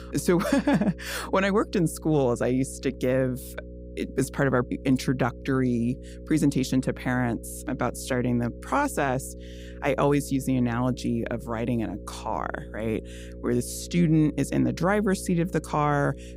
So, when I worked in schools, I used to give as part of our introductory presentation to parents about starting the process, I always use the analogy of riding in a car, right? Where the student is in the driver's seat of the car,